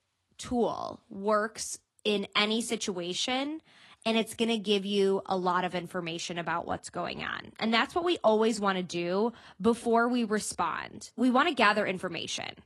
tool works in any situation and it's going to give you a lot of information about what's going on and that's what we always want to do before we respond we want to gather information